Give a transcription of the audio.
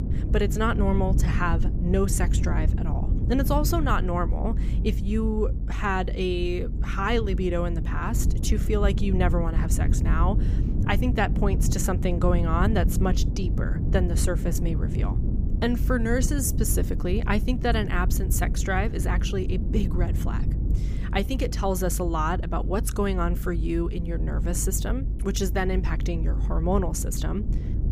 But it's not normal to have no sex drive at all. And it's also not normal if you had a high libido in the past to feel like you never want to have sex now. I think that points to something going on that's much deeper than the surface may reveal. And for nurses specifically, I think that an absent sex drive is actually a big red flag. I think it tells us a lot about what's going on for you in your nervous system, which is then impacting your hormonal system.